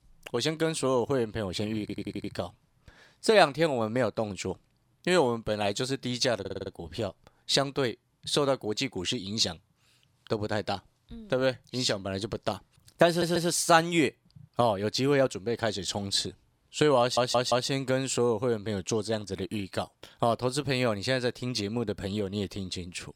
我先跟所有会员朋友先预告，这两天我们没有动作，因为我们本来就是低价的股票，相对受到国际股市影响都不太大，对不对？影响本来就不大。但是三月哦，有机会要准备开始冲刺，所以我要先跟所有会员朋友做这样子的预告。哦，投资朋友，你现在在听节目的朋友，你也听清楚